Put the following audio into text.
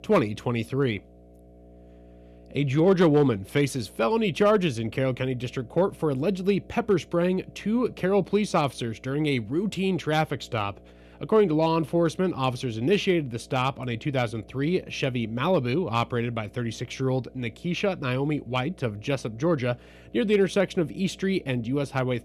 A Georgia woman faces felony charges in Carroll County District Court for allegedly pepper spraying two Carroll police officers during a routine traffic stop. According to law enforcement, officers initiated the stop on a 2003 Chevy Malibu operated by 36-year-old Nakisha Naomi White of Jessup, Georgia, near the intersection of E Street and U.S. Highway